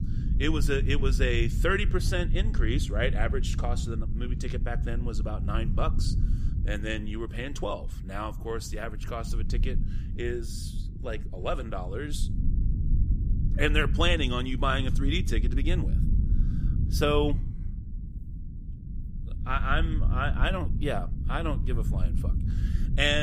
It was a, it was a 30% increase, right? Average cost of the movie ticket back then was about nine bucks. And then you were paying twelve. Now, of course, the average cost of a ticket is like eleven dollars. And they're planning on you buying a three D ticket to begin with. So I, I'm I, I don't yeah, I don't give a flying fuck.